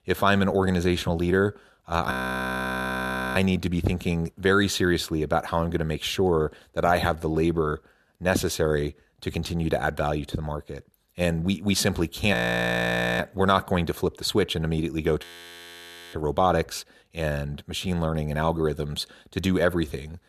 If I'm an organizational leader, uh, I need to be thinking very seriously about how I'm going to make sure that I have the labor necessary to continue to add value to the market. And we, we simply can't, we're not going to flip the switch and immediately go to robotics and machine learning and algorithms to do everything.